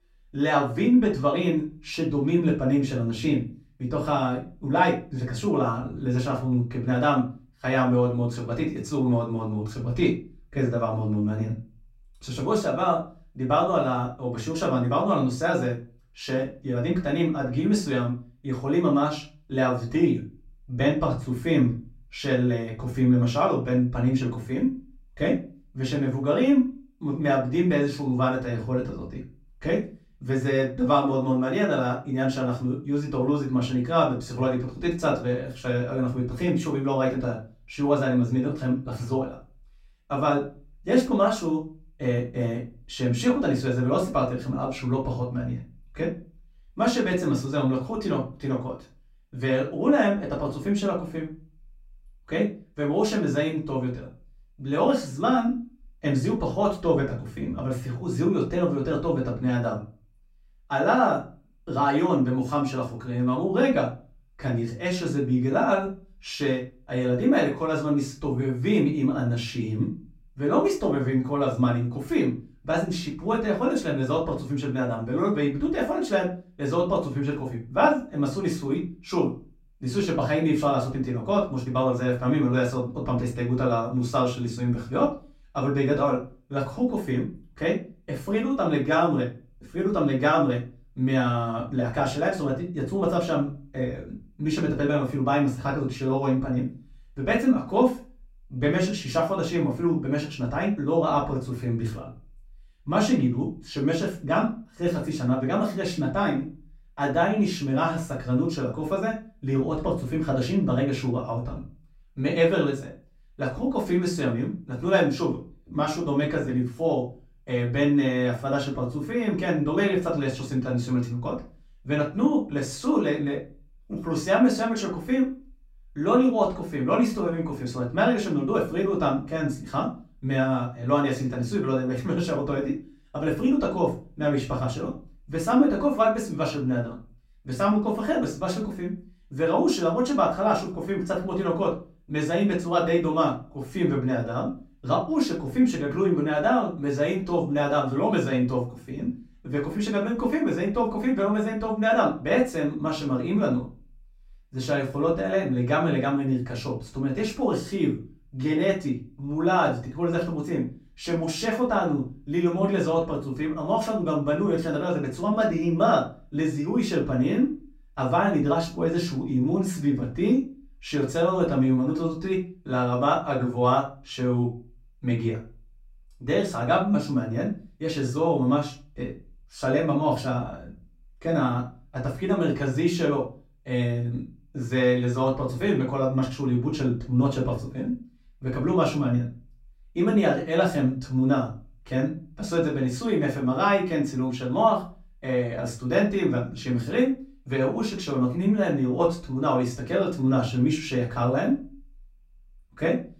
להבין בדברים שדומים לפנים של אנשים. מתוך ה... אולי זה קשור לזה שאנחנו כבני אדם, חיה מאוד מאוד חברתית, יצור מאוד מאוד מאוד חברתי, כי okay, זה דבר מאוד מאוד מעניין. עכשיו, בשבוע שעבר דיברנו על ה... או בשיעור שעבר דיברנו על הנושא הזה, שילדים קטנים עד גיל מסוים יכולים ממש להבדיל בין פרצופים של קופים למשל, או בין פנים של קופים, אוקיי? Okay? ושמבוגרים מאבדים באיזשהו מובן את היכולת הזאת, אוקיי? Okay? וזה דבר מאוד מאוד מעניין, על העניין שאנחנו use it or lose it, מה שנקרא, בפסיכולוגיה התותחותית קצת, ואיך שאנחנו מתפתחים. שוב, אם לא ראיתם את השיעור הזה, אני מזמין אתכם לחזור אליו. אבל יש פה משהו אה, אה, שהמשיכו את הניסוי הזה, ולא סיפרתי לכם עליו, שהוא לא פחות מעניין, אוקיי? מה שבעצם עשו זה, הם לקחו תינוק, תינוקות, והראו להם את הפרצופים של הקופים, אוקיי? והם ראו שהם מזהים טוב יותר. לאורך זמן, הם זיהו פחות טוב את הקופים, אבל שיחו, זיהו יותר ויותר טוב את בני הדם. עלה רעיון במוחם של החוקרים, הם אמרו, רגע, כנראה שזה בגלל שהילדים האלה כל הזמן מסתובבים עם אנשים, ולא מסתובבים כל הזמן עם קופים. ואז הם שיפרו את היכולת שלהם לזהות פרצופים של בני אדם, ולא, ואיבדו את היכולת שלהם לזהות פרצופים של קופים. ואז הם עשו ניסוי, שוב, ניסוי שבחיים אי אפשר לעשות עם תינוקות, כמו שדיברנו על זה אלף פעמים, אני לא אעשה עוד, עוד פעם את ההסתייגות על המוסר של ניסויים בחיות, אבל בגדול, לקחו קופים, אוקיי? Okay, הפרידו אותם לג הפרידו אותם לגמרי מהלהקה שלהם, זאת אומרת, יצרו מצב שם אה, מי שמטפל בהם אפילו בא עם מסכה כזאת שלא רואים פנים, ובעצם הקוף במשך שישה חודשים, או אפילו במשך שנתיים, לא ראה פרצופים בכלל. מה שגילו, שבמשך, גם אחרי חצי שנה וגם אחרי שנתיים, עדיין נשמרה הסקרנות של הקוף הזה לראות פרצופים חדשים ברגע שהוא ראה אותם. מעבר לזה, לקחו קופים מסוימים, נתנו להם, שוב, משהו דומה כזה לבפור, בין uh, uh, הפרדה של פרצופים, כן, דולרת קצת למה שעושים את הניסויים על תינוקות, ונתנו לסו, לא, לאוכלוסייה מסוימת של קופים, לא לראות קופים, לא להסתובב עם קופים. זאת אומרת, מהרגע שהם נולדו, הפרידו אותם, כן, סליחה, מה, euh, לא אני עשיתי את הניסוי ולא יודע אם הם עשו אותו עדי, אבל הפרידו את הקוף מהמשפחה שלו, ושמו את הקוף רק בסביבה של בני אדם, ושמו קוף אחר בסביבה של קופים, וראו שלהרות שבהתחלה, שוב, קופים קצת כמו תינוקות, מזיין בצורה די דומה קופ ראו שקופים שגדלו עם בני אדם, מזהים טוב בני אדם ולא מזהים טוב קופים, וקופים שגדלו עם קופים, מזהים טוב קופים ולא מזהים טוב בני אדם. בעצם, מה שמראים לנו, זה שהיכולות האלה הן לגמרי לגמרי נרכשות. זאת אומרת, יש פה רכיב גנטי, מולד, תקחו לזה איך שאתם רוצים, שמושך אותנו ללמוד לזהות פרצופים. המוח שלנו גם בנוי, איך שנדבר על זה בצורה מדהימה, לזיהוי של פנים, אבל נדרש פה איזשהו אימון סביבתי, שיוצר לנו את המיומנות הזאתי לרמה מגיע. דרך אגב, משהו מעניין, יש אזור ממש אה, שלם במוח, שה, כן, התפקיד המרכזי שלו אה, זה לזהות פרצופים, וכל מה שקשור לעיבוד של תמונות של פרצופים, וקבלו משהו מעניין. אם אני אראה לכם תמונה, כן, עשו את זה בניסוי עם FMRI, כן, צילום של מוח, אה, על סטודנטים ועל אחרים, והראו שכשנותנים להם לראות תמונה או להסתכל על תמונה של מישהו שיקר להם, אוקיי?